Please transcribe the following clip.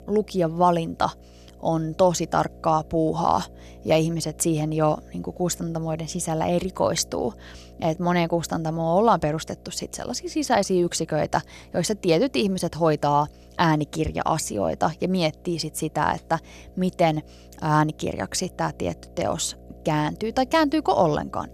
lukijan valinta on tosi tarkkaa puuhaa ja ihmiset siihen jo niin kustantamoiden sisällä erikoistuu. Moneen kustantamoon ollaan perustettu sit sellaisia sisäisiä yksiköitä, joissa tietyt ihmiset hoitaa äänikirja-asioita ja miettii sit sitä, että miten äänikirjaksi tämä tietty teos kääntyy tai kääntyykö ollenkaan.